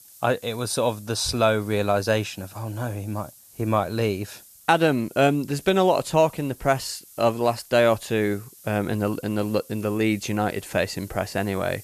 I, it was sort of the slow realisation of, oh no, he might he might leave. Adam, um, there's been a lot of talk in the press over the last day or two, um, in the, in the, in, the Le- in the Leeds United facing press anyway,